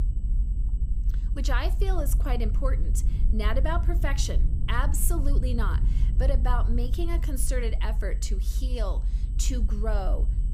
Which I feel is quite important, not about perfection, absolutely not, but about making a concerted effort to heal, to grow,